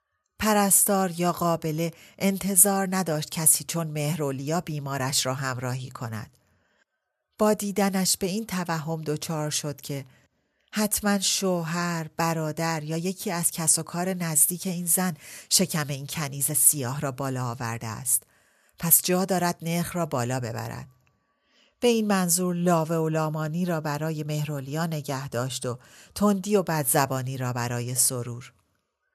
پرستار یا قابله انتظار نداشت کسی چون مهرولیا بیمارش را همراهی کند با دیدنش به این توهم دچار شد که حتما شوهر برادر یا یکی از کس و نزدیک این زن شکم این کنیز سیاه را بالا آورده است پس جا دارد نخ را بالا ببرد به این منظور لاوه و لامانی را برای مهرولیا نگه داشت و تندی و بدزبانی را برای سرور.